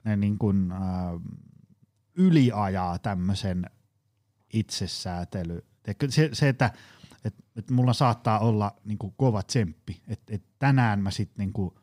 ne niin äh, yli ajaa tämmöisen itsesäätely. Se, se että et, et mulla saattaa olla niin kuin kova tsemppi, että et tänään mä sitten niin